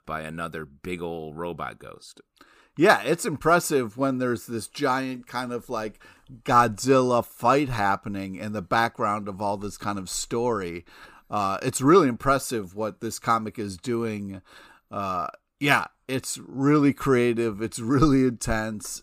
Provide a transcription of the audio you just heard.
by another big old robot ghost. Yeah, it's impressive when there's this giant kind of like Godzilla fight happening in the background of all this kind of story. It's really impressive what this comic is doing. Uh, Yeah, it's really creative. It's really intense.